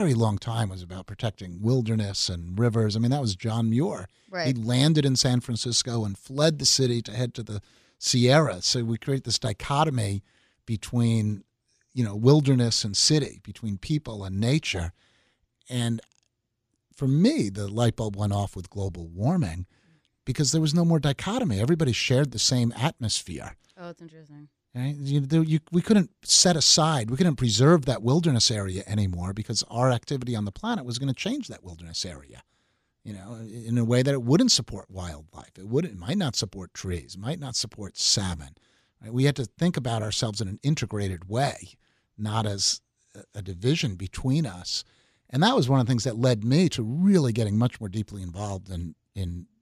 long time was about protecting wilderness and rivers. I mean, that was John Muir. Right. He landed in San Francisco and fled the city to head to the Sierra. So we create this dichotomy between, you know, wilderness and city, between people and nature. And for me, the light bulb went off with global warming because there was no more dichotomy. Everybody shared the same atmosphere. Oh, that's interesting. You, you, we couldn't set aside we couldn't preserve that wilderness area anymore because our activity on the planet was going to change that wilderness area you know in a way that it wouldn't support wildlife it wouldn't it might not support trees it might not support salmon right? we had to think about ourselves in an integrated way not as a division between us and that was one of the things that led me to really getting much more deeply involved in in